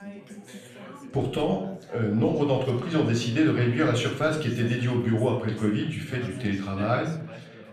Pourtant, euh, nombre d'entreprises ont décidé de réduire la surface qui était dédiée au bureau après le Covid, du fait du télétravail.